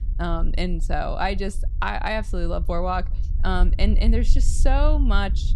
Um and so I just I, I absolutely love Borwalk. Um and and there's just so much